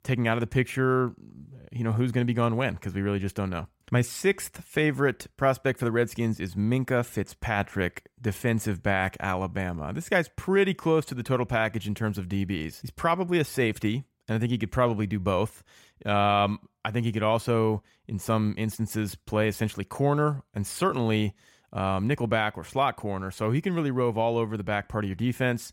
taking out of the picture, you know, who's going to be gone when because we really just don't know. My 6th favorite prospect for the Redskins is Minka Fitzpatrick, defensive back, Alabama. This guy's pretty close to the total package in terms of DBs. He's probably a safety, and I think he could probably do both. Um I think he could also, in some instances, play essentially corner and certainly um, nickelback or slot corner. so he can really rove all over the back part of your defense.